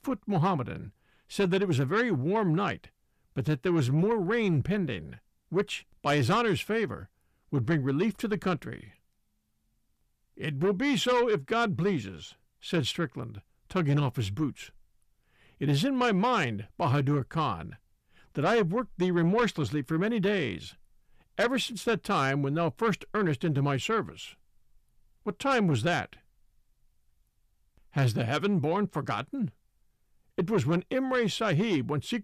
6-foot Mohammedan, said that it was a very warm night, but that there was more rain pending, which, by his honour's favour, would bring relief to the country it will be so if god pleases said strickland tugging off his boots it is in my mind bahadur khan that i have worked thee remorselessly for many days ever since that time when thou first earnest into my service. what time was that has the heaven born forgotten it was when imre sahib went